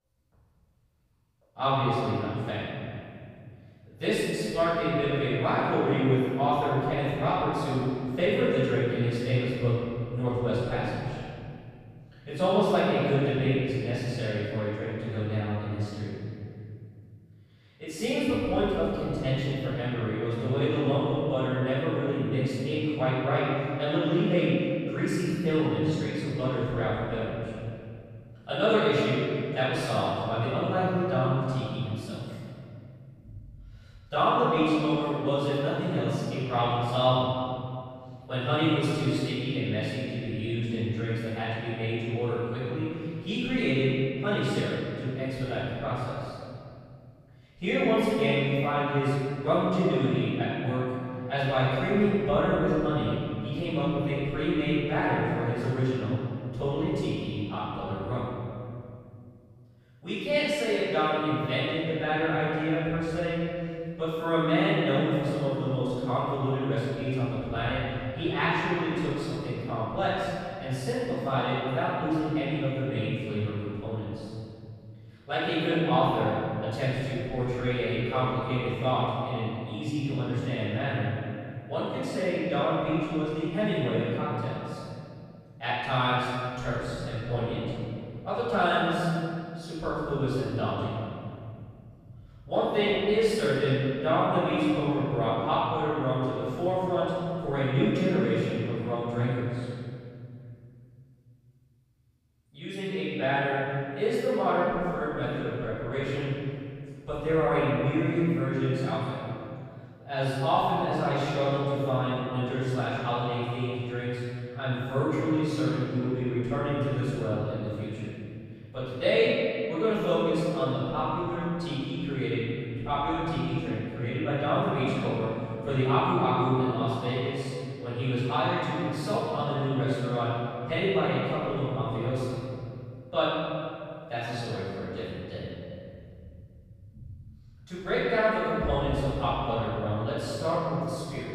Obviously, not fan. This sparked a bit of a rivalry with author Kenneth Roberts, who favored the drink in his famous book, Northwest Passage. It's almost like a good debate is necessary for a drink to go down in history. It seems the point of contention for Embery was the way the lump of butter never really mixed in quite right and would leave a greasy film and streaks of butter throughout the beverage. Another issue that was solved by the unlikely Don of Tiki himself. Don the Beachcomber was, if nothing else, a problem solver. When honey was too sticky and messy to be used in drinks that had to be made to order quickly, he created honey syrup to expedite the process. Here, once again, we find his rum genuity at work, as by creaming butter with honey, he came up with a pre made batter for his original, totally tiki hot buttered rum. We can't say if Don invented the batter idea, per se. But for a man known for some of the most convoluted recipes on the planet, he actually took something complex and simplified it without losing any of the main flavor components. Like a good author attempts to portray a complicated thought in an easy-to-understand manner, one could say Don Beach was the Hemingway of cocktails. At times, terse and poignant, other times, superfluous and daunting. One thing is certain, Don the Beachcomber brought hot buttered rum to the forefront for a new generation of rum drinkers. Using a batter is the modern preferred method of preparation, but there are a myriad versions out there. As often as I struggle to find winter slash holiday themed drinks, I'm virtually certain we will be returning to this well in the future. But today, we're going to focus on the popular tiki created, the popular tiki drink created by Don the Beachcomber for the Aku Aku in Las Vegas when he was hired to consult on the new restaurant headed by a couple of mafiosa. But that's a story for a different day. To break down the components of hot buttered rum, let's start with the